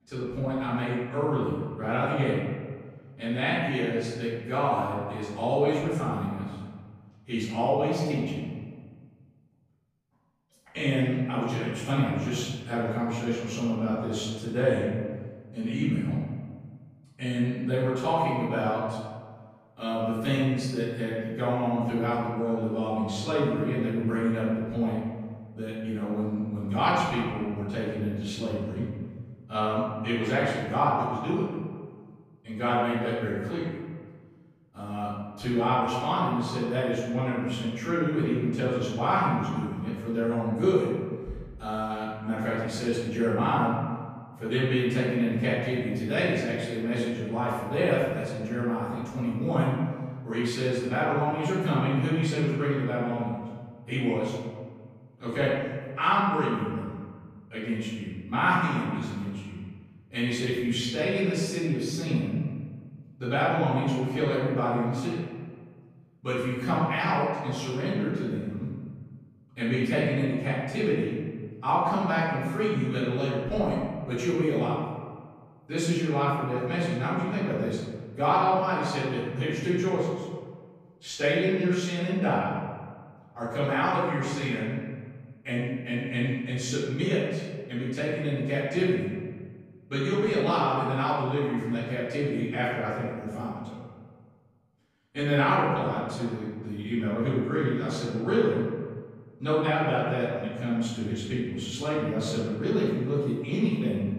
to the point i made early right out of the gate and that is that god is always refining us. He's always teaching, and I was—it's was funny. I was just having a conversation with someone about this today, in email, and they were talking about uh, the things that had gone on throughout the world involving slavery, and they were bringing up the point that you know when when God's people were taken into slavery, um, it was actually God that was doing it, and God made that very clear. Uh, to I responded and said that is one hundred percent true, and he even tells us why he was doing it for their own good. Uh, matter of fact, he says to Jeremiah, "For them being taken into captivity today is actually a message of life for death." That's in Jeremiah, I think, twenty-one, where he says the Babylonians are coming. Who do you say was bringing the Babylonians? He was. Okay, I'm bringing them against you. My hand is against you, and he said, "If you stay in this city of sin." The Babylonians will kill everybody in the city. But if you come out and surrender to them and be taken into captivity, I'll come back and free you at a later point, but you'll be alive. This is your life or death message. Now what you think about this? God Almighty said that there's two choices stay in their sin and die, or come out of your sin and and, and, and submit and be taken into captivity. But you'll be alive and then I'll deliver you from that captivity after I think your refinement's over. And then I replied to the the emailer who agreed. I said, Well, really, no doubt about that when it comes to his people's slavery. I said, But really, if we look at anything